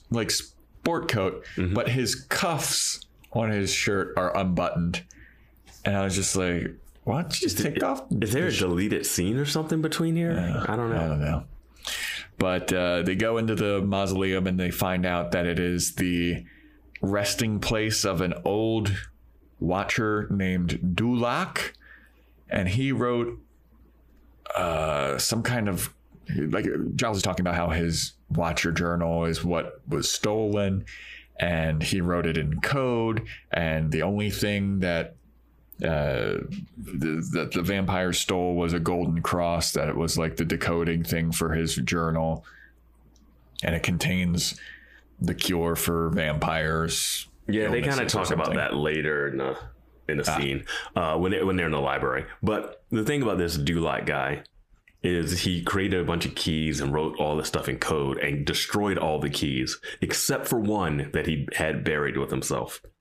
like sport coat, mm-hmm. but his cuffs on his shirt are unbuttoned. And I was just like why not you just is take the, off? Is there Does a she, deleted scene or something between here? Yeah, I don't know. I don't know. But uh, they go into the mausoleum and they find out that it is the resting place of an old watcher named Dulak. And he wrote uh, some kind of. Like Giles is talking about how his watcher journal is what was stolen. And he wrote it in code. And the only thing that. Uh, the the the vampire stole was a golden cross that it was like the decoding thing for his journal, and it contains the cure for vampires. Yeah, they kind of talk about that later in the in the ah. scene uh, when it, when they're in the library. But the thing about this do guy is he created a bunch of keys and wrote all this stuff in code and destroyed all the keys except for one that he had buried with himself